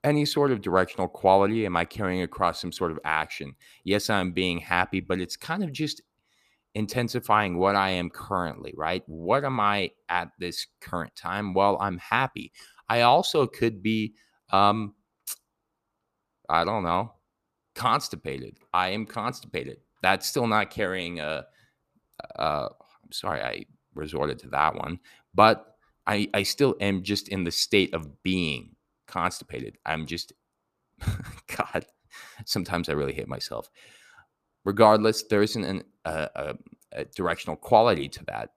any sort of directional quality? Am I carrying across some sort of action? Yes, I'm being happy, but it's kind of just intensifying what I am currently. Right? What am I at this current time? Well, I'm happy. I also could be—I um, don't know—constipated. I am constipated. That's still not carrying a, a. I'm sorry. I resorted to that one, but I—I I still am just in the state of being. Constipated. I'm just, God, sometimes I really hate myself. Regardless, there isn't an, uh, a, a directional quality to that